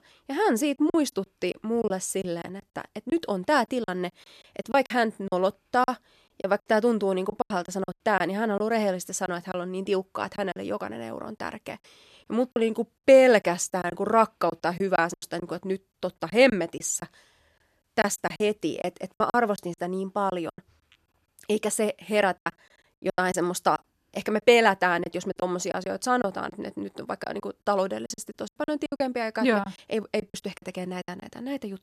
Ja hän siitä muistutti mulle silleen, että, että nyt on tämä tilanne, että vaikka hän nolottaa ja vaikka tämä tuntuu niin kuin pahalta sanoa tämä, niin hän on rehellisesti sanoa, että hän on niin tiukkaa, että hänelle jokainen euro on tärkeä. Ja mut tuli niin kuin pelkästään niin kuin rakkautta hyvää niin kuin, että nyt totta hemmetissä tästä heti. Että, että mä arvostin sitä niin paljon. Eikä se herätä jotain semmoista... Ehkä me pelätään, että jos me tuommoisia asioita sanotaan, että nyt on vaikka niin kuin taloudellisesti tosi paljon tiukempia ja ei, ei pysty ehkä tekemään näitä näitä näitä